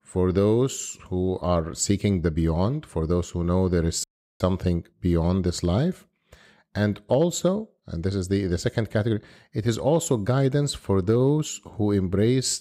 for those who are seeking the beyond, for those who know there is something beyond this life. And also, and this is the, the second category, it is also guidance for those who